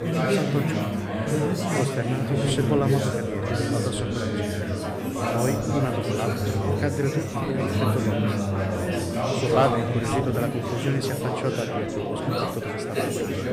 saltò giù. Costernato, osservò la moto cadere, addosso a quella vicina. Poi, una dopo l'altro, caddero tutte a effetto domino. Suo padre, incuriosito dalla confusione, si affacciò da dietro lo scomparto dove stava lavorando.